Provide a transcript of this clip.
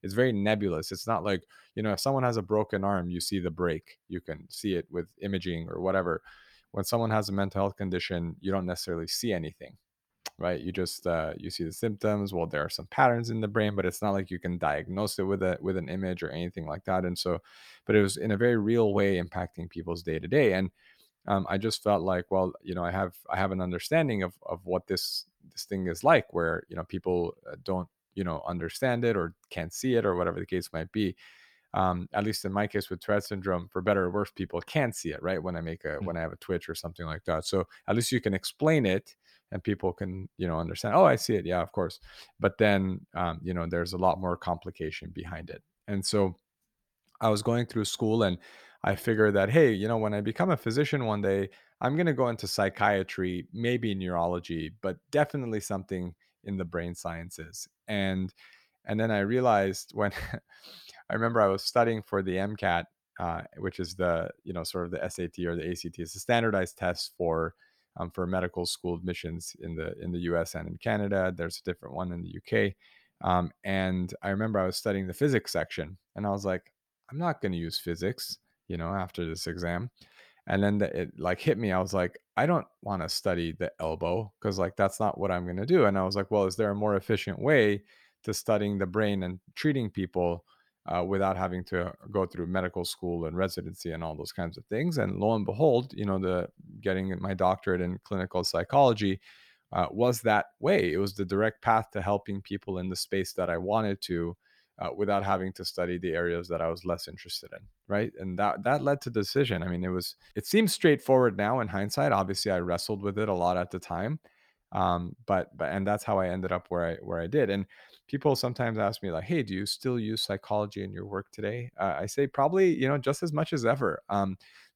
it's very nebulous. It's not like, you know, if someone has a broken arm, you see the break. You can see it with imaging or whatever. When someone has a mental health condition, you don't necessarily see anything. Right, you just uh, you see the symptoms. Well, there are some patterns in the brain, but it's not like you can diagnose it with a with an image or anything like that. And so, but it was in a very real way impacting people's day to day. And um, I just felt like, well, you know, I have I have an understanding of, of what this this thing is like, where you know people don't you know understand it or can't see it or whatever the case might be. Um, at least in my case with Tourette's syndrome, for better or worse, people can't see it. Right, when I make a when I have a twitch or something like that. So at least you can explain it and people can you know understand oh i see it yeah of course but then um, you know there's a lot more complication behind it and so i was going through school and i figured that hey you know when i become a physician one day i'm going to go into psychiatry maybe neurology but definitely something in the brain sciences and and then i realized when i remember i was studying for the mcat uh, which is the you know sort of the sat or the act is a standardized test for um, for medical school admissions in the in the us and in canada there's a different one in the uk um, and i remember i was studying the physics section and i was like i'm not going to use physics you know after this exam and then the, it like hit me i was like i don't want to study the elbow because like that's not what i'm going to do and i was like well is there a more efficient way to studying the brain and treating people uh, without having to go through medical school and residency and all those kinds of things and lo and behold you know the getting my doctorate in clinical psychology uh, was that way it was the direct path to helping people in the space that i wanted to uh, without having to study the areas that i was less interested in right and that that led to decision i mean it was it seems straightforward now in hindsight obviously i wrestled with it a lot at the time um but but and that's how i ended up where i where i did and people sometimes ask me like hey do you still use psychology in your work today uh, i say probably you know just as much as ever um